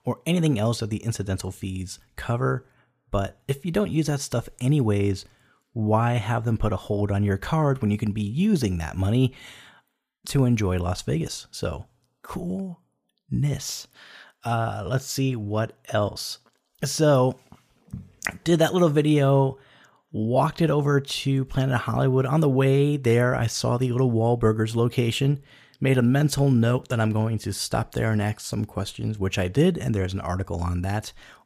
or anything else that the incidental fees cover. But if you don't use that stuff anyways, why have them put a hold on your card when you can be using that money to enjoy Las Vegas? So coolness. Uh, let's see what else. So did that little video. Walked it over to Planet Hollywood. On the way there, I saw the little Wahlburgers location. Made a mental note that I'm going to stop there and ask some questions, which I did. And there's an article on that